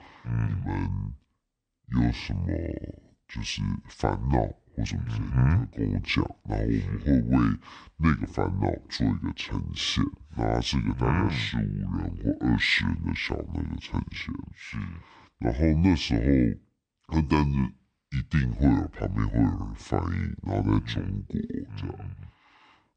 、嗯、你们有什么就是烦恼或什么这些，嗯、就跟我讲。然后我们会为那个烦恼做一个呈现，嗯、然后这个大概十五人或二十人的小那个呈现。是、嗯。然后那时候那但是一定会有旁边会有人翻译，然后在中国这样。嗯嗯